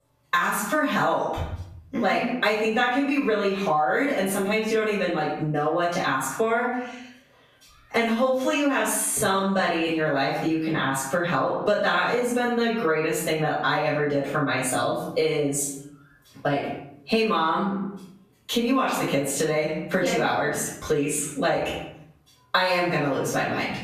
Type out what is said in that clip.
ask for help. Mm-hmm. Like, I think that can be really hard and sometimes you don't even like know what to ask for. And hopefully, you have somebody in your life that you can ask for help. But that has been the greatest thing that I ever did for myself is like, hey, mom, can you watch the kids today for yeah. two hours, please? Like, I am going to lose my mind.